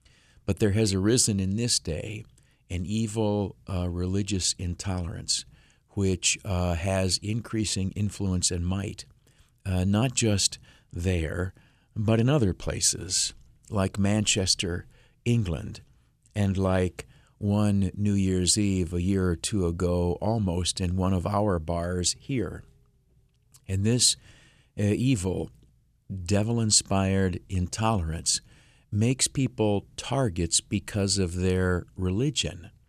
But there has arisen in this day an evil uh, religious intolerance which uh, has increasing influence and might uh, not just there but in other places like Manchester England and like one New Year's Eve a year or two ago almost in one of our bars here and this uh, evil devil inspired intolerance makes people targets because of their religion